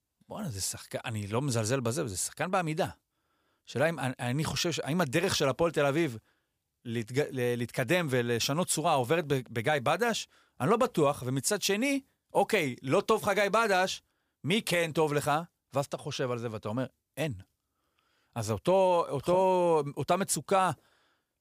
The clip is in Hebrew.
בואנה, זה שחקן, אני לא מזלזל בזה, זה שחקן בעמידה. השאלה אם אני חושב, ש... האם הדרך של הפועל תל אביב להתג... ל... להתקדם ולשנות צורה עוברת בגיא בדש? אני לא בטוח. ומצד שני, אוקיי, לא טוב לך גיא בדש, מי כן טוב לך? ואז אתה חושב על זה ואתה אומר, אין. אז אותו, אותו, חו... אותה מצוקה